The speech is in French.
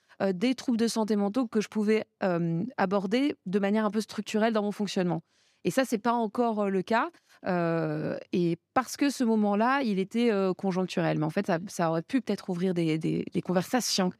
des troubles de santé mentaux que je pouvais euh, aborder de manière un peu structurelle dans mon fonctionnement. Et ça, ce n'est pas encore euh, le cas. Euh, et parce que ce moment-là, il était euh, conjoncturel. Mais en fait, ça, ça aurait pu peut-être ouvrir des, des, des conversations.